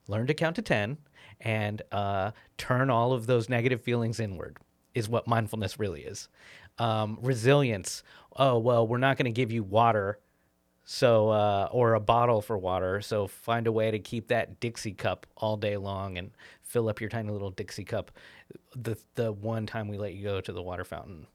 Learn to count to ten and uh, turn all of those negative feelings inward. Is what mindfulness really is. Um, resilience. Oh well, we're not going to give you water, so uh, or a bottle for water. So find a way to keep that Dixie cup all day long and fill up your tiny little Dixie cup. The the one time we let you go to the water fountain.